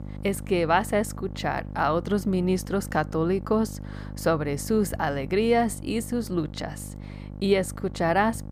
es que vas a escuchar a otros ministros católicos sobre sus alegrías y sus luchas, y escucharás